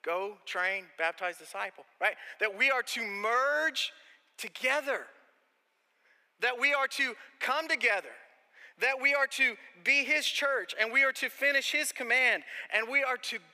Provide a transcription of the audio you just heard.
go train, baptize, disciple, right? That we are to merge together, that we are to come together. That we are to be his church and we are to finish his command and we are to